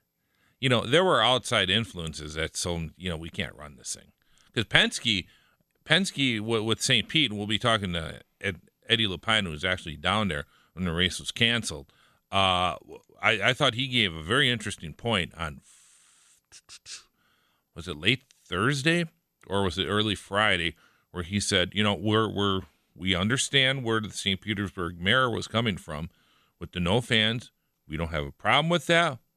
you know there were outside influences that so you know we can't run this thing because Penske. Penske w- with st pete and we'll be talking to Ed- eddie lepine who was actually down there when the race was canceled uh, I-, I thought he gave a very interesting point on f- t- t- t- was it late thursday or was it early friday where he said you know we're, we're, we understand where the st petersburg mayor was coming from with the no fans we don't have a problem with that